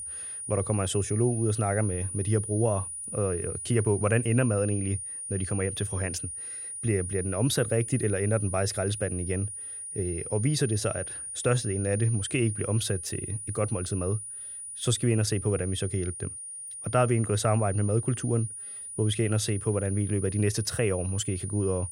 hvor der kommer en sociolog ud og snakker med de her brugere og kigger på, hvordan ender maden egentlig, når de kommer hjem til fru Hansen. Bliver den omsat rigtigt, eller ender den bare i skraldespanden igen? Og viser det sig, at størstedelen af det måske ikke bliver omsat til et godt måltid mad, så skal vi ind og se på, hvordan vi så kan hjælpe dem. Og der er vi en i samarbejde med madkulturen, hvor vi skal ind og se på, hvordan vi i løbet af de næste tre år måske kan gå ud og,